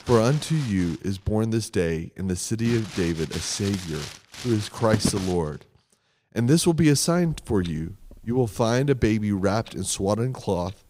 For unto you is born this day in the city of David a Saviour, who is Christ the Lord. And this will be a sign for you you will find a baby wrapped in swaddling cloth